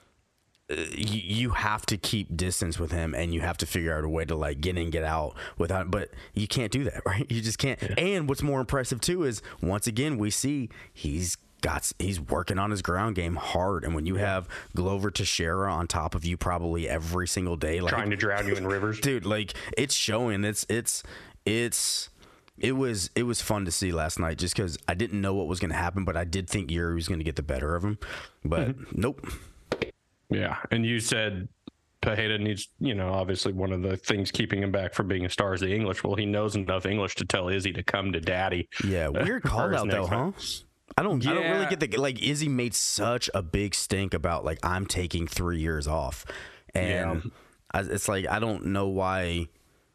you have to keep distance with him and you have to figure out a way to like get in, get out without, but you can't do that, right? You just can't. Yeah. And what's more impressive too is once again, we see he's. God, he's working on his ground game hard. And when you have Glover Teixeira on top of you, probably every single day, like, trying to drown dude, you in rivers. Dude, like it's showing it's, it's it's it was it was fun to see last night just because I didn't know what was going to happen, but I did think Yuri was gonna get the better of him. But mm-hmm. nope. Yeah, and you said Tejeda needs, you know, obviously one of the things keeping him back from being a star is the English. Well, he knows enough English to tell Izzy to come to Daddy. Yeah, we're called out though, time. huh? I don't, yeah. I don't really get the like Izzy made such a big stink about like I'm taking three years off. And yeah. I, it's like I don't know why